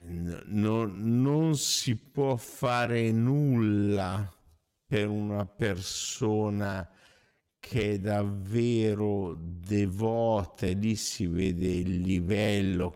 non si può fare nulla per una persona che è davvero devota. E lì si vede il livello